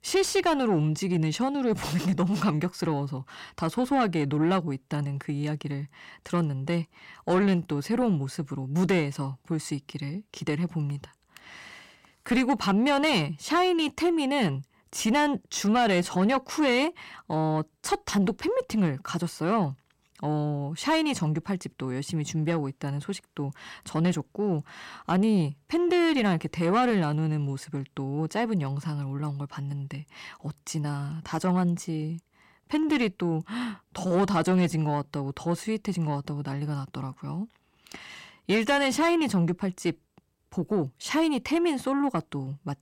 실시간으로 움직이는 현우를 보는 게 너무 감격스러워서 다 소소하게 놀라고 있다는 그 이야기를 들었는데 얼른 또 새로운 모습으로 무대에서 볼수 있기를 기대를 해 봅니다. 그리고 반면에 샤이니 태민은 지난 주말에 저녁 후에, 어, 첫 단독 팬미팅을 가졌어요. 어, 샤이니 정규 팔집도 열심히 준비하고 있다는 소식도 전해줬고, 아니, 팬들이랑 이렇게 대화를 나누는 모습을 또 짧은 영상을 올라온 걸 봤는데, 어찌나 다정한지, 팬들이 또더 다정해진 것 같다고, 더 스윗해진 것 같다고 난리가 났더라고요. 일단은 샤이니 정규 팔집, 보고, 샤이니 태민 솔로가 또